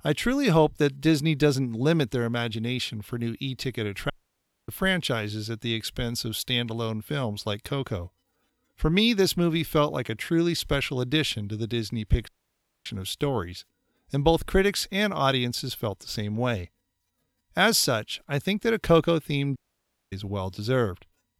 I truly hope that Disney doesn't limit their imagination for new e-ticket attractions to franchises at the expense of standalone films like Coco. For me, this movie felt like a truly special addition to the Disney Pixar collection of stories, and both critics and audiences felt the same way. As such, I think that a Coco-themed ride is well deserved